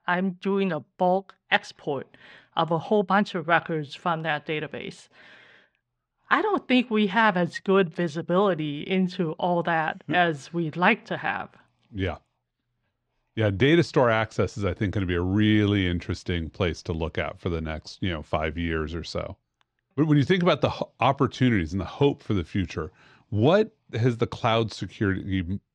I'm doing a bulk export of a whole bunch of records from that database? I don't think we have as good visibility into all that as we'd like to have. Yeah. Yeah. Data store access is I think gonna be a really interesting place to look at for the next, you know, five years or so. But when you think about the opportunities and the hope for the future, what has the cloud security